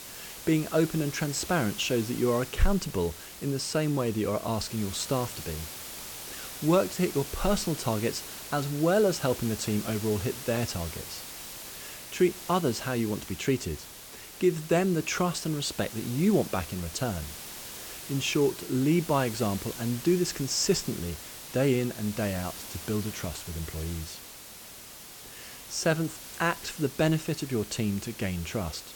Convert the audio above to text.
Being open and transparent shows that you are accountable in the same way that you are asking your staff to be. Work to hit your personal targets as well as helping the team overall hit their targets. Treat others how you want to be treated. Give them the trust and respect that you want back in return. In short, lead by example and do this consistently day in and day out to build a trust with employees. Seventh, act for the benefit of your team to gain trust